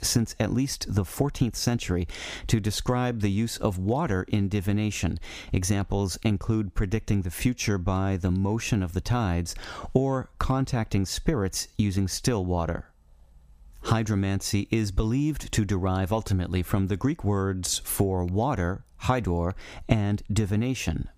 since at least the 14th century to describe the use of water in divination. Examples include predicting the future by the motion of the tides or contacting spirits using still water. Hydromancy is believed to derive ultimately from the Greek words for water, hydor, and divination,